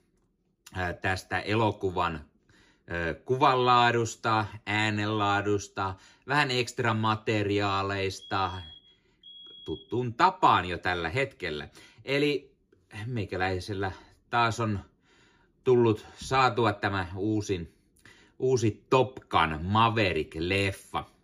tästä elokuvan kuvanlaadusta, äänenlaadusta, vähän ekstra materiaaleista, tuttuun tapaan jo tällä hetkellä. Eli meikäläisellä taas on tullut saatua tämä uusin, uusi Topkan maverik leffa